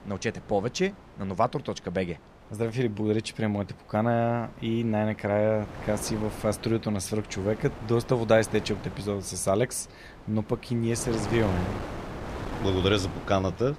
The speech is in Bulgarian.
Научете повече на novator.bg Здравей, Филип, благодаря, че приема моята покана и най-накрая така си в студиото на свърхчовекът. Доста вода изтече е от епизода с Алекс, но пък и ние се развиваме. Благодаря за поканата.